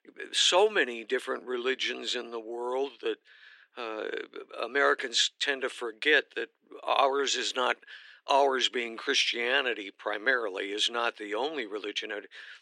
so many different religions in the world that uh, Americans tend to forget that ours is not, ours being Christianity primarily, is not the only religion.